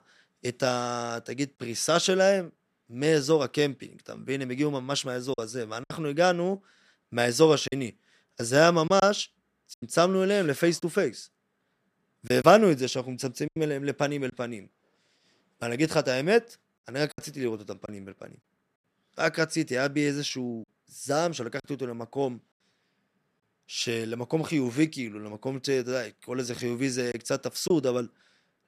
את ה, את תגיד, פריסה שלהם מאזור הקמפינג, אתה, והנה הם הגיעו ממש מהאזור הזה, ואנחנו הגענו מהאזור השני, אז זה היה ממש צמצמנו אליהם לפייס טו פייס והבנו את זה שאנחנו מצמצמים אליהם לפנים אל פנים אני אגיד לך את האמת אני רק רציתי לראות אותם פנים אל פנים רק רציתי היה בי איזשהו זעם שלקחתי אותו למקום שלמקום של, חיובי כאילו למקום שאתה יודע קורא לזה חיובי זה קצת תפסוד אבל